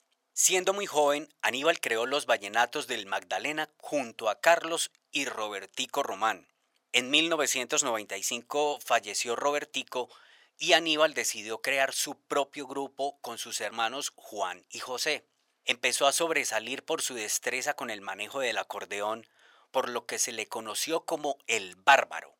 Siendo muy joven, Aníbal creó Los Vallenatos del Magdalena junto a Carlos y Robertico Román. En 1995 falleció Robertico y Aníbal decidió crear su propio grupo con sus hermanos Juan y José. Empezó a sobresalir por su destreza con el manejo del acordeón, por lo que se le conoció como el bárbaro.